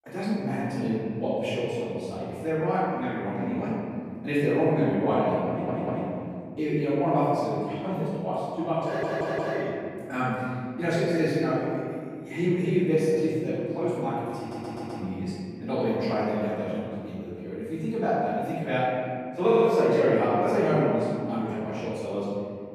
it doesn't matter to me what the short sellers say. If they're right, I'm going to be wrong anyway. Mm. And if they're wrong, I'm going to be right anyway. Mm. If, you know, Warren Buffett says, "Hey, that's twice two bucks." Hey, okay. um, you know, so it says, you know, he he invests as if they would close the market for ten years mm. and not let him trade. Then he'd have those companies at the end of the period. If you think about that, and you think about so let's say jerry harvey let's say harvey norman's under attack by short sellers